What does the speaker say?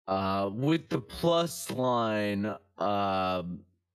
uh, with the plus line, uh,